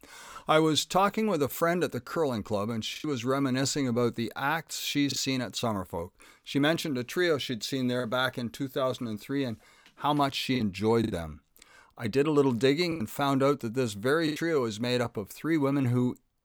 i was talking with a friend at the curling club and she was reminiscing about the acts she's seen at summerfolk she mentioned a trio she'd seen there back in two thousand and three and how much she enjoyed them. i did a little digging and found out that this very trio is made up of three women who